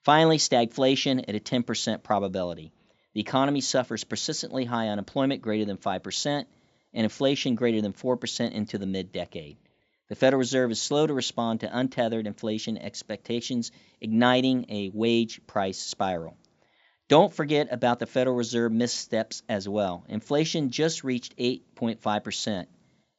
finally stagflation at a 10% probability the economy suffers persistently high unemployment greater than 5% and inflation greater than 4% into the mid decade the federal reserve is slow to respond to untethered inflation expectations igniting a wage price spiral don't forget about the federal reserve missteps as well inflation just reached 8.5%